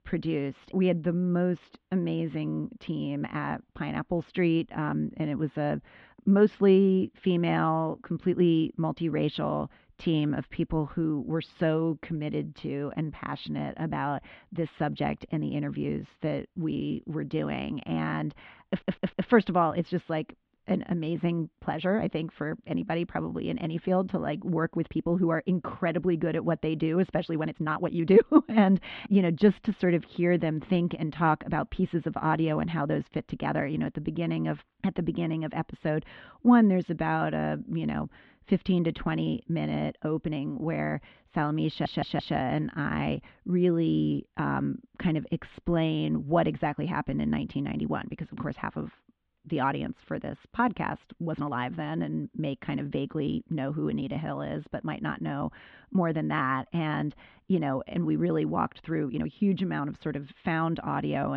produced we had the most amazing team at pineapple street um, and it was a Mostly female, completely multiracial team of people who were so committed to and passionate about this subject and the interviews that we were doing. And first of all, it's just like, an amazing pleasure i think for anybody probably in any field to like work with people who are incredibly good at what they do especially when it's not what you do and you know just to sort of hear them think and talk about pieces of audio and how those fit together you know at the beginning of at the beginning of episode one there's about a you know 15 to 20 minute opening where salamisha and i really um, kind of explain what exactly happened in 1991 because of course half of the audience for this podcast wasn't alive then and may kind of vaguely know who anita hill is but might not know more than that and you know and we really walked through you know a huge amount of sort of found audio